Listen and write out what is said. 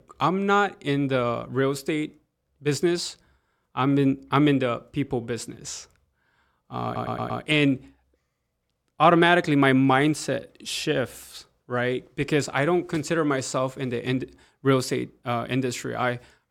I'm not in the real estate business. I'm in, I'm in the people business. Uh, and automatically, my mindset shifts, right? Because I don't consider myself in the ind- real estate uh, industry. I,